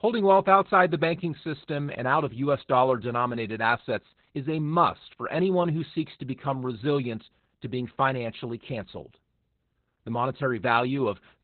wealth outside the banking system and out of US dollar denominated assets is a must for anyone who seeks to become resilient to being financially canceled. The monetary value of